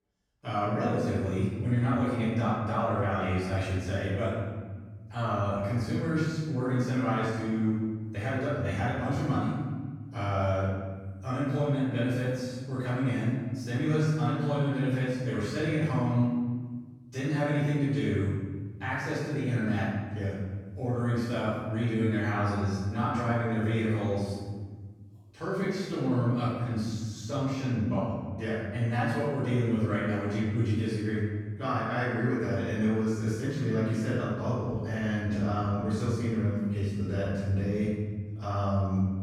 uh, relatively when you're not looking at do- dollar values i should say but uh, consumers were incentivized to they had, a, they had a bunch of money. Uh, unemployment benefits were coming in. stimulus, unemployment benefits. they were sitting at home. didn't have anything to do. access to the internet. Yeah. ordering stuff, redoing their houses, not driving their vehicles. perfect storm of consumption bubble. yeah, and that's what we're dealing with right now. would you, would you disagree? no, I, I agree with that. and it was essentially, like you said, a bubble. and um, we're still seeing the ramifications of that today. Um,